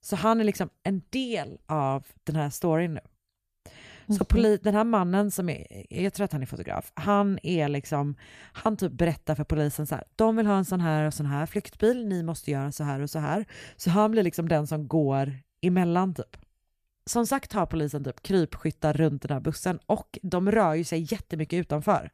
Så han är liksom en del av den här storyn nu. Så poli- den här mannen som är, jag tror att han är fotograf, han är liksom, han typ berättar för polisen så här, de vill ha en sån här och sån här flyktbil, ni måste göra så här och så här. Så han blir liksom den som går emellan typ. Som sagt har polisen typ krypskyttar runt den här bussen och de rör ju sig jättemycket utanför,